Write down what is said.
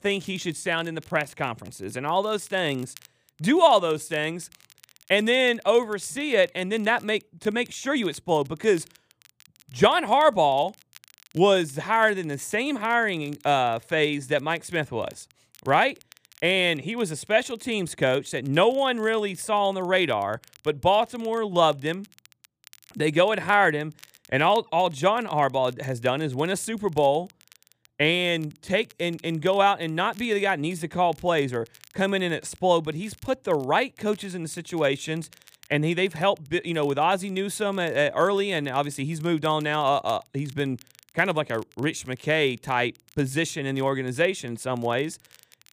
think he should sound in the press conferences and all those things do all those things and then oversee it and then that make to make sure you explode because john harbaugh was hired in the same hiring uh, phase that mike smith was right and he was a special teams coach that no one really saw on the radar but baltimore loved him they go and hired him and all all john harbaugh has done is win a super bowl and take and, and go out and not be the guy that needs to call plays or come in and explode, but he's put the right coaches in the situations, and he they've helped you know with Ozzie Newsome at, at early, and obviously he's moved on now. Uh, uh, he's been kind of like a Rich McKay type position in the organization in some ways,